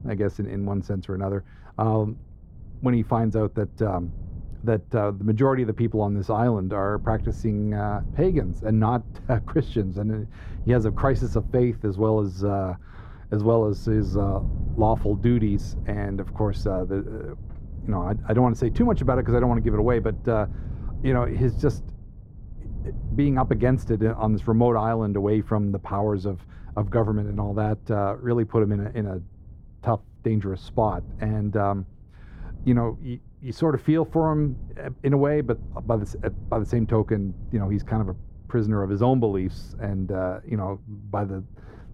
I guess, in, in one sense or another, um, when he finds out that um, that uh, the majority of the people on this island are practicing uh, pagans and not uh, Christians, and he has a crisis of faith as well as uh, as well as his uh, lawful duties, and of course, uh, the, you know, I, I don't want to say too much about it because I don't want to give it away, but uh, you know, he's just. Being up against it on this remote island away from the powers of of government and all that uh, really put him in a, in a tough, dangerous spot. And, um, you know, you, you sort of feel for him in a way, but by the, by the same token, you know, he's kind of a prisoner of his own beliefs and, uh, you know, by the